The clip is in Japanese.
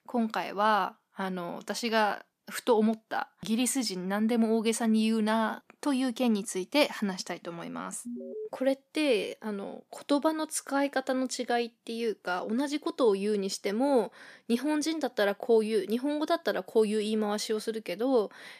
今回はあの私がふと思ったギリス人何でも大げさに言うなという件について話したいと思います。これってあの言葉の使い方の違いっていうか同じことを言うにしても日本人だったらこういう日本語だったらこういう言い回しをするけど